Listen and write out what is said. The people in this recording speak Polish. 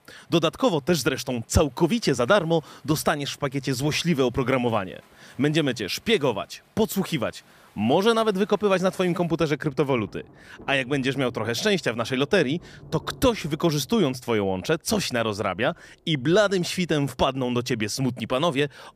Dodatkowo też zresztą całkowicie za darmo dostaniesz w pakiecie złośliwe oprogramowanie. Będziemy cię szpiegować, podsłuchiwać, może nawet wykopywać na Twoim komputerze kryptowaluty. A jak będziesz miał trochę szczęścia w naszej loterii, to ktoś wykorzystując Twoje łącze coś rozrabia i bladym świtem wpadną do Ciebie smutni panowie,